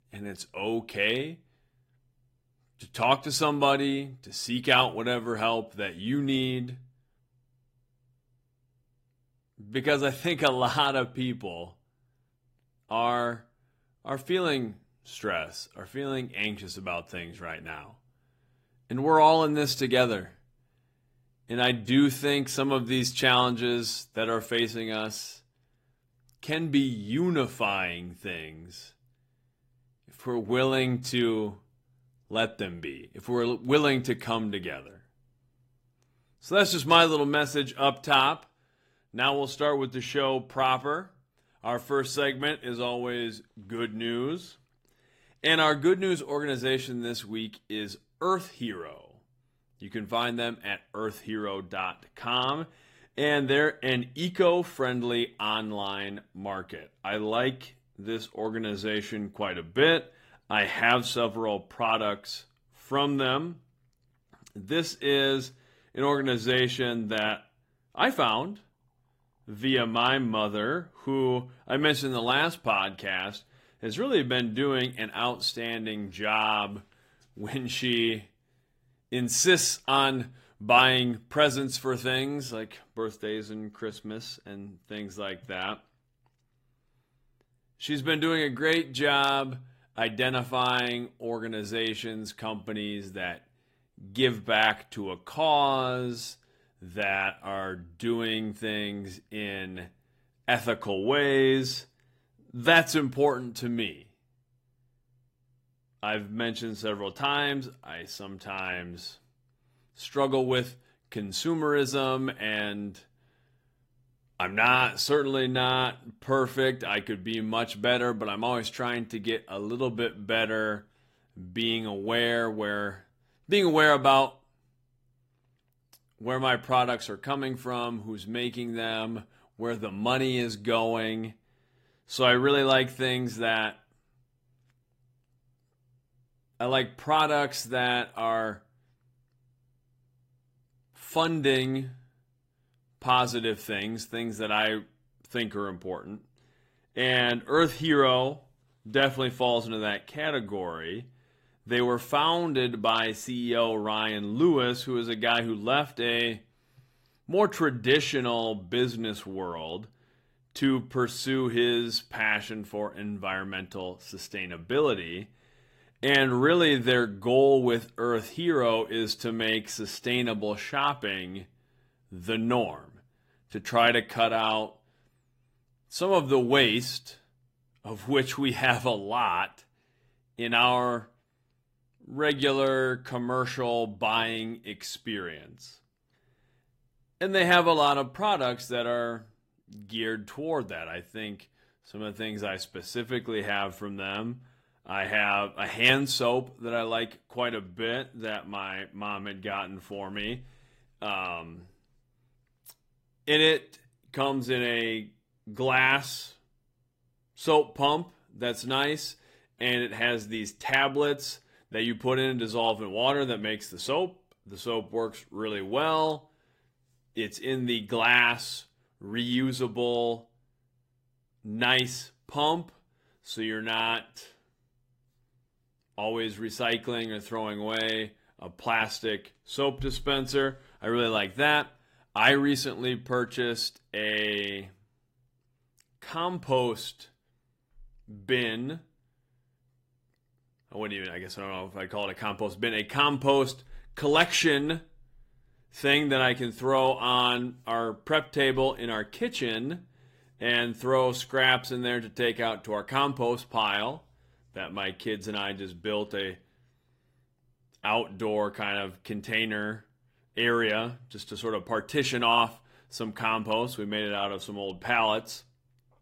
and it's okay to talk to somebody, to seek out whatever help that you need. Because I think a lot of people are, are feeling stress, are feeling anxious about things right now. And we're all in this together. And I do think some of these challenges that are facing us can be unifying things if we're willing to let them be if we're willing to come together so that's just my little message up top now we'll start with the show proper our first segment is always good news and our good news organization this week is earth hero you can find them at earthhero.com and they're an eco-friendly online market i like this organization quite a bit. I have several products from them. This is an organization that I found via my mother, who I mentioned in the last podcast has really been doing an outstanding job when she insists on buying presents for things like birthdays and Christmas and things like that. She's been doing a great job identifying organizations, companies that give back to a cause, that are doing things in ethical ways. That's important to me. I've mentioned several times, I sometimes struggle with consumerism and. I'm not certainly not perfect. I could be much better, but I'm always trying to get a little bit better being aware where being aware about where my products are coming from, who's making them, where the money is going. So I really like things that I like products that are funding. Positive things, things that I think are important. And Earth Hero definitely falls into that category. They were founded by CEO Ryan Lewis, who is a guy who left a more traditional business world to pursue his passion for environmental sustainability. And really, their goal with Earth Hero is to make sustainable shopping the norm to try to cut out some of the waste of which we have a lot in our regular commercial buying experience. And they have a lot of products that are geared toward that. I think some of the things I specifically have from them, I have a hand soap that I like quite a bit that my mom had gotten for me. Um and it comes in a glass soap pump that's nice and it has these tablets that you put in and dissolve in water that makes the soap. The soap works really well. It's in the glass reusable nice pump so you're not always recycling or throwing away a plastic soap dispenser. I really like that. I recently purchased a compost bin I wouldn't even I guess I don't know if I'd call it a compost bin, a compost collection thing that I can throw on our prep table in our kitchen and throw scraps in there to take out to our compost pile that my kids and I just built a outdoor kind of container Area just to sort of partition off some compost. We made it out of some old pallets.